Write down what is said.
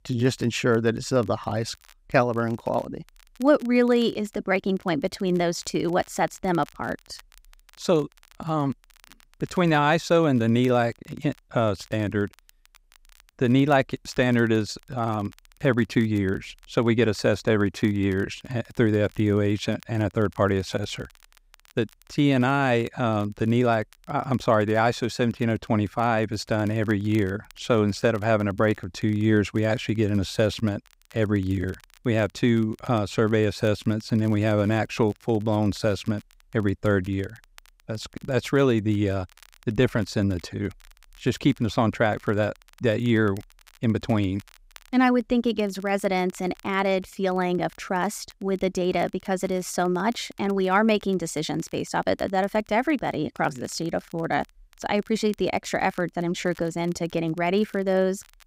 to just ensure that it's of the highest caliber and quality. What really is the breaking point between those two? What sets them apart? So um, between the ISO and the NELAP uh, standard, the NELAP standard is um, every two years. So we get assessed every two years through the FDO agent and a third-party assessor. The TNI, uh, the NELAC, I'm sorry, the ISO 17025 is done every year. So instead of having a break of two years, we actually get an assessment every year. We have two uh, survey assessments and then we have an actual full blown assessment every third year. That's, that's really the, uh, the difference in the two. It's just keeping us on track for that, that year in between and i would think it gives residents an added feeling of trust with the data because it is so much and we are making decisions based off it that, that affect everybody across mm-hmm. the state of florida so i appreciate the extra effort that i'm sure goes into getting ready for those